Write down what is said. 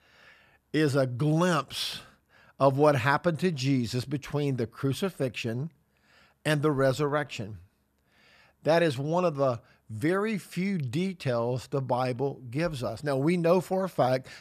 is a glimpse of what happened to Jesus between the crucifixion and the resurrection. That is one of the very few details the Bible gives us. Now, we know for a fact